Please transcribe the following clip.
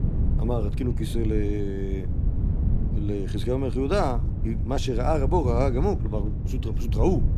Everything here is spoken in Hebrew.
אמר התקינו כיסא לחזקיהו מלך יהודה, מה שראה רבו ראה גם הוא, כלומר פשוט, פשוט ראו